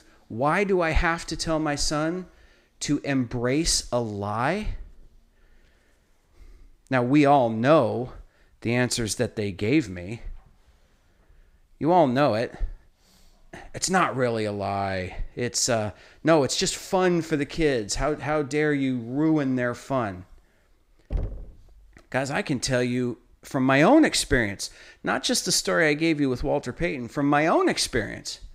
Why do I have to tell my son to embrace a lie? Now, we all know the answers that they gave me. You all know it. It's not really a lie. It's uh no, it's just fun for the kids. How how dare you ruin their fun? Guys, I can tell you from my own experience, not just the story I gave you with Walter Payton, from my own experience.